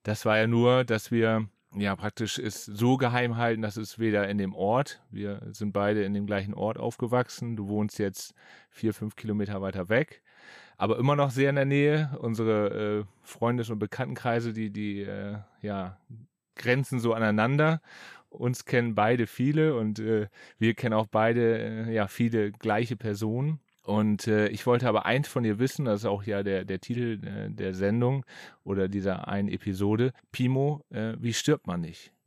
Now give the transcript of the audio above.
Das war ja nur, dass wir ja, praktisch ist so geheimhalten, dass es weder in dem Ort. Wir sind beide in dem gleichen Ort aufgewachsen. Du wohnst jetzt vier, fünf Kilometer weiter weg, aber immer noch sehr in der Nähe. Unsere äh, Freundes- und Bekanntenkreise, die die äh, ja grenzen so aneinander. Uns kennen beide viele und äh, wir kennen auch beide äh, ja viele gleiche Personen. Und äh, ich wollte aber eins von dir wissen, das ist auch ja der, der Titel äh, der Sendung oder dieser einen Episode. Pimo, äh, wie stirbt man nicht?